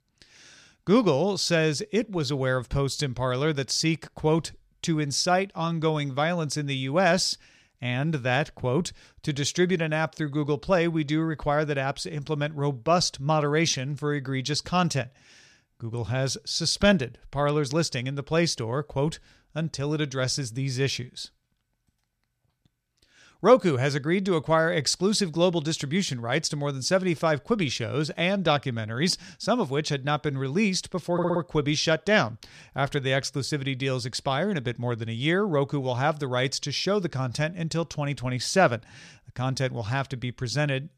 Google says it was aware of posts in Parler that seek, quote, to incite ongoing violence in the U.S., and that, quote, to distribute an app through Google Play, we do require that apps implement robust moderation for egregious content. Google has suspended Parler's listing in the Play Store, quote, until it addresses these issues. Roku has agreed to acquire exclusive global distribution rights to more than 75 Quibi shows and documentaries, some of which had not been released before Quibi shut down. After the exclusivity deals expire in a bit more than a year, Roku will have the rights to show the content until 2027. The content will have to be presented